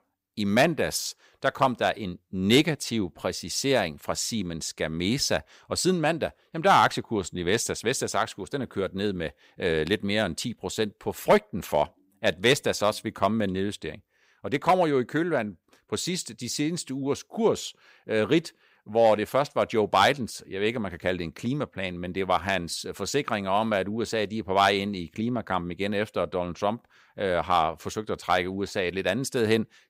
i mandags, der kom der en negativ præcisering fra Siemens Gamesa, og siden mandag, jamen der er aktiekursen i Vestas. Vestas aktiekurs, den er kørt ned med øh, lidt mere end 10%, på frygten for, at Vestas også vil komme med en nedjustering. Og det kommer jo i kølvand på sidste, de seneste ugers kursrit. Øh, hvor det først var Joe Bidens, jeg ved ikke, om man kan kalde det en klimaplan, men det var hans forsikringer om, at USA de er på vej ind i klimakampen igen, efter at Donald Trump øh, har forsøgt at trække USA et lidt andet sted hen.